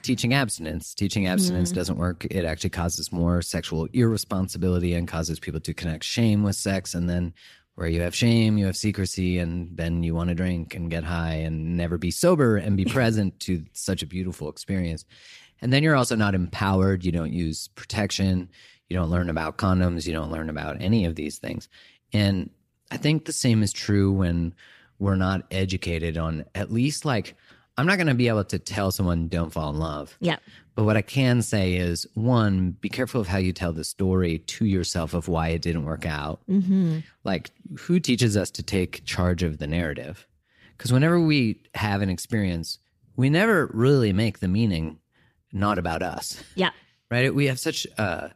teaching abstinence teaching abstinence mm. doesn't work it actually causes more sexual irresponsibility and causes people to connect shame with sex and then where you have shame you have secrecy and then you want to drink and get high and never be sober and be present to such a beautiful experience and then you're also not empowered you don't use protection you don't learn about condoms you don't learn about any of these things and i think the same is true when we're not educated on at least like, I'm not going to be able to tell someone, don't fall in love. Yeah. But what I can say is, one, be careful of how you tell the story to yourself of why it didn't work out. Mm-hmm. Like, who teaches us to take charge of the narrative? Because whenever we have an experience, we never really make the meaning not about us. Yeah. Right. We have such, uh,